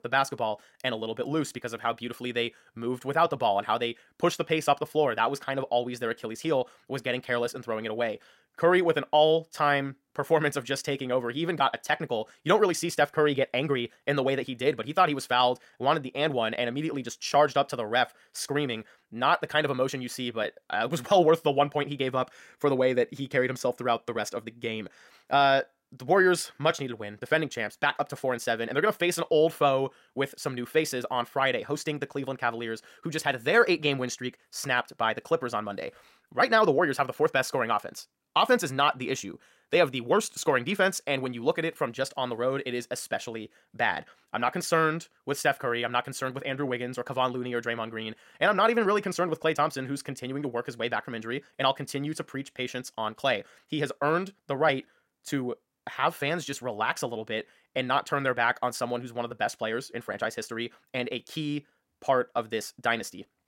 the basketball and a little bit loose because of how beautifully they moved without the ball and how they pushed the pace up the floor that was kind of always their achilles heel was getting careless and throwing it away curry with an all-time performance of just taking over he even got a technical you don't really see steph curry get angry in the way that he did but he thought he was fouled wanted the and one and immediately just charged up to the ref screaming not the kind of emotion you see but uh, it was well worth the one point he gave up for the way that he carried himself throughout the rest of the game uh, the warriors much needed win defending champs back up to four and seven and they're gonna face an old foe with some new faces on friday hosting the cleveland cavaliers who just had their eight game win streak snapped by the clippers on monday right now the warriors have the fourth best scoring offense offense is not the issue they have the worst scoring defense, and when you look at it from just on the road, it is especially bad. I'm not concerned with Steph Curry, I'm not concerned with Andrew Wiggins or Kavon Looney or Draymond Green. And I'm not even really concerned with Clay Thompson, who's continuing to work his way back from injury, and I'll continue to preach patience on Clay. He has earned the right to have fans just relax a little bit. And not turn their back on someone who's one of the best players in franchise history and a key part of this dynasty.